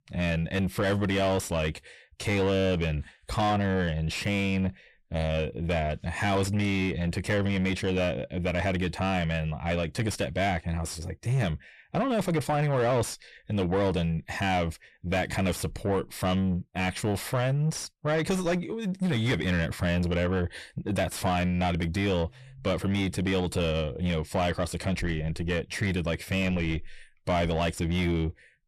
and, and for everybody else like caleb and connor and shane uh, that housed me and took care of me and made sure that that I had a good time. And I like took a step back and I was just like, "Damn, I don't know if I could fly anywhere else in the world and have that kind of support from actual friends, right?" Because like you know, you have internet friends, whatever. That's fine, not a big deal. But for me to be able to you know fly across the country and to get treated like family by the likes of you.